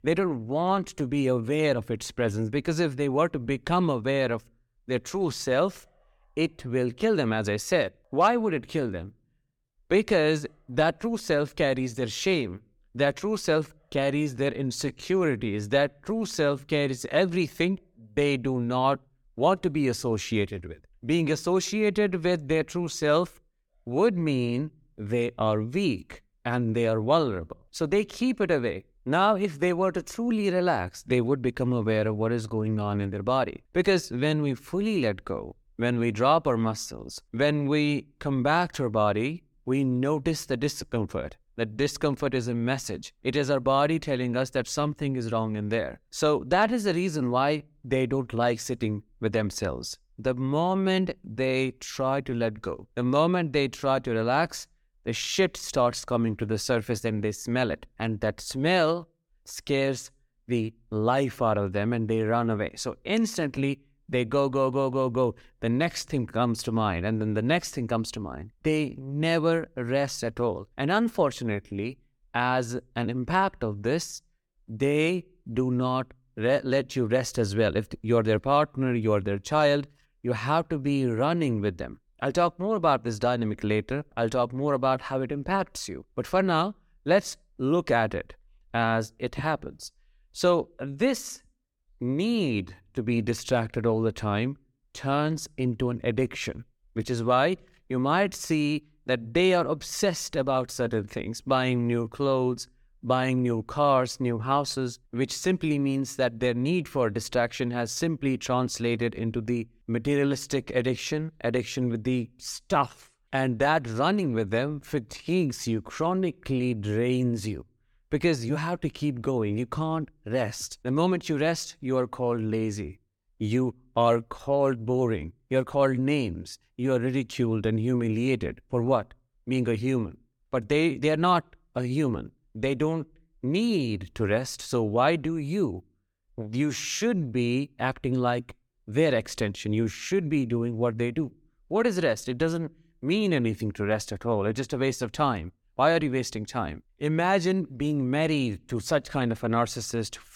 They don't want to be aware of its presence because if they were to become aware of their true self, it will kill them, as I said. Why would it kill them? Because that true self carries their shame, that true self carries their insecurities, that true self carries everything they do not want to be associated with being associated with their true self would mean they are weak and they are vulnerable so they keep it away now if they were to truly relax they would become aware of what is going on in their body because when we fully let go when we drop our muscles when we come back to our body we notice the discomfort that discomfort is a message it is our body telling us that something is wrong in there so that is the reason why they don't like sitting with themselves the moment they try to let go, the moment they try to relax, the shit starts coming to the surface and they smell it. And that smell scares the life out of them and they run away. So instantly, they go, go, go, go, go. The next thing comes to mind, and then the next thing comes to mind. They never rest at all. And unfortunately, as an impact of this, they do not re- let you rest as well. If you're their partner, you're their child. You have to be running with them. I'll talk more about this dynamic later. I'll talk more about how it impacts you. But for now, let's look at it as it happens. So, this need to be distracted all the time turns into an addiction, which is why you might see that they are obsessed about certain things, buying new clothes. Buying new cars, new houses, which simply means that their need for distraction has simply translated into the materialistic addiction, addiction with the stuff. And that running with them fatigues you, chronically drains you. Because you have to keep going. You can't rest. The moment you rest, you are called lazy. You are called boring. You are called names. You are ridiculed and humiliated. For what? Being a human. But they, they are not a human. They don't need to rest. So, why do you? You should be acting like their extension. You should be doing what they do. What is rest? It doesn't mean anything to rest at all. It's just a waste of time. Why are you wasting time? Imagine being married to such kind of a narcissist